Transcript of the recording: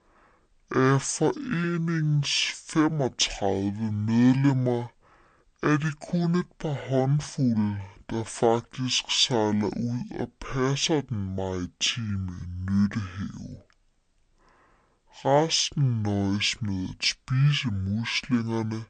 Af foreningens 35 medlemmer er de kun et par håndfulde, der faktisk sejler ud og passer den maritime nyttehave. Resten nøjes med at spise muslingerne,